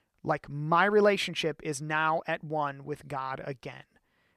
like my relationship is now at one with God again.